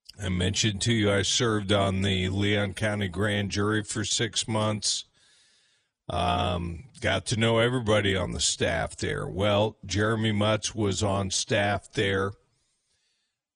I mentioned to you I served on the Leon County Grand Jury for six months. Um, got to know everybody on the staff there. Well, Jeremy Mutz was on staff there.